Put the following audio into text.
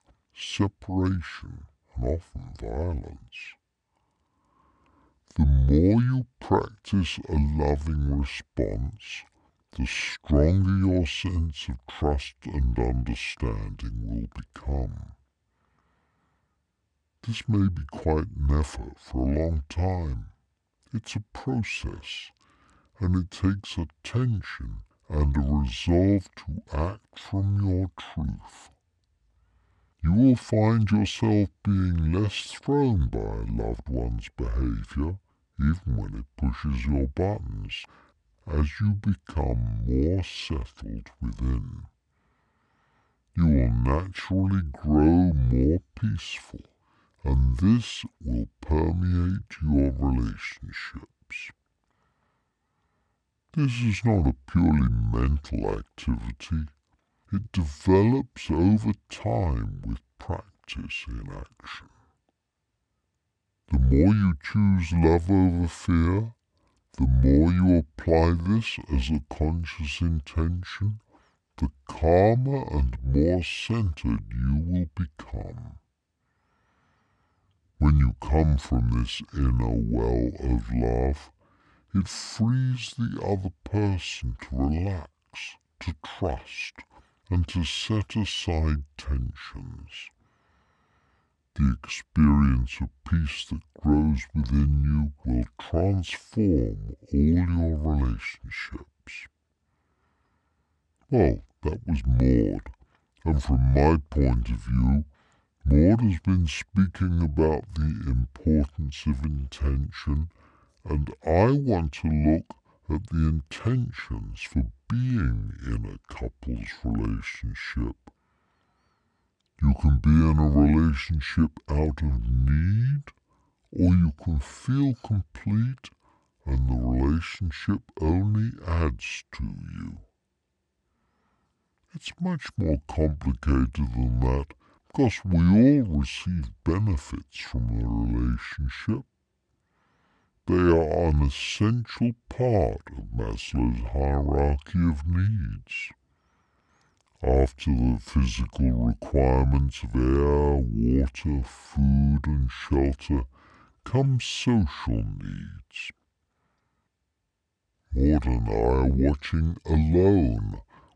separation, and often violence. The more you practice a loving response, the stronger your sense of trust and understanding will become this may be quite never for a long time it's a process and it takes attention and a resolve to act from your truth you will find yourself being less thrown by a loved one's behavior even when it pushes your buttons as you become more settled within you will naturally grow more peaceful and this will permeate your relationships this is not a purely mental activity. It develops over time with practice in action. The more you choose love over fear, the more you apply this as a conscious intention, the calmer and more centered you will become. When you come from this inner well of love, it frees the other person to relax, to trust, and to set aside tensions. The experience of peace that grows within you will transform all your relationships. Well, that was Maud, and from my point of view, Maud has been speaking about the importance of intention, and I want to look at the intentions for being in a couple's relationship. You can be in a relationship out of need, or you can feel complete, and the relationship only adds to you. It's much more complicated than that, because we all receive benefits from the relationship. They are an essential part of Maslow's hierarchy of needs. After the physical requirements of air, water, food, and shelter come social needs. Maud and I are watching alone